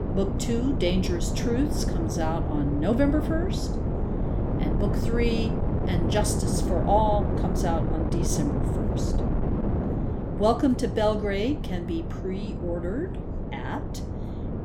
Book two, Dangerous Truths, comes out on November 1st. And book three, And Justice for All, comes out on December 1st. Welcome to Belgrade can be pre ordered at